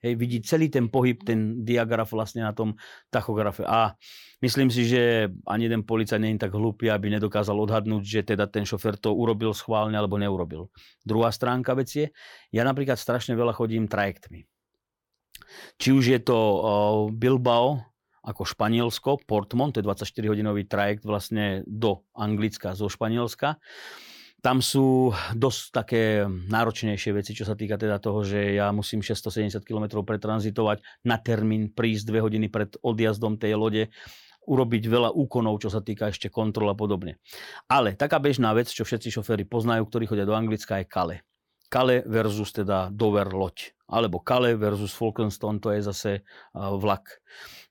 Hej, vidí celý ten pohyb, ten diagraf vlastne na tom tachografe. A myslím si, že ani ten policaj je tak hlupý, aby nedokázal odhadnúť, že teda ten šofer to urobil schválne alebo neurobil. Druhá stránka vec je, ja napríklad strašne veľa chodím trajektmi. Či už je to Bilbao, ako Španielsko, Portmont, to je 24-hodinový trajekt vlastne do Anglicka, zo Španielska. Tam sú dosť také náročnejšie veci, čo sa týka teda toho, že ja musím 670 km pretranzitovať na termín, prísť dve hodiny pred odjazdom tej lode, urobiť veľa úkonov, čo sa týka ešte kontrola a podobne. Ale taká bežná vec, čo všetci šoféry poznajú, ktorí chodia do Anglicka, je Kale. Kale versus teda Dover loď. Alebo Kale versus Falkenstein, to je zase uh, vlak.